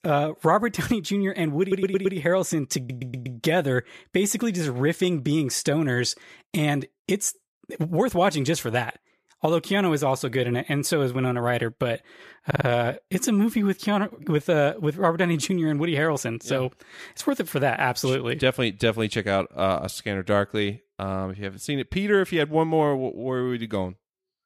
uh, Robert Downey Jr. and Woody Harrelson together, basically just riffing being stoners. And it's worth watching just for that. Although Keanu is also good in it, and so is Winona Ryder, but uh, it's a movie with Keanu, with uh, with Robert Downey Jr. and Woody Harrelson, so yeah. it's worth it for that. Absolutely, definitely, definitely check out uh, *A Scanner Darkly* um, if you haven't seen it. Peter, if you had one more, wh- where would you go